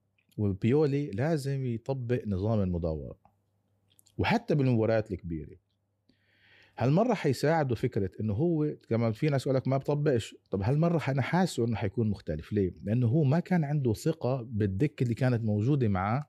وبيولي لازم يطبق نظام المدوره وحتى بالمباريات الكبيره هالمره حيساعده فكره انه هو كما في ناس يقول لك ما بطبقش طب هالمره انا حاسه انه حيكون مختلف ليه لانه هو ما كان عنده ثقه بالدك اللي كانت موجوده معه